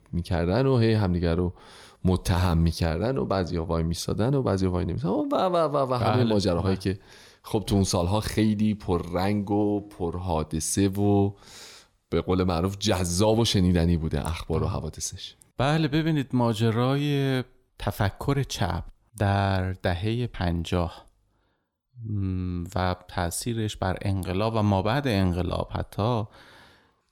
میکردن و هی همدیگر رو متهم میکردن و بعضی ها وای و بعضی ها وای و, ها و, و, همه ماجراهایی که خب تو اون سالها خیلی پررنگ و پر و به قول معروف جذاب و شنیدنی بوده اخبار و حوادثش بله ببینید ماجرای تفکر چپ در دهه پنجاه و تاثیرش بر انقلاب و مابعد انقلاب حتی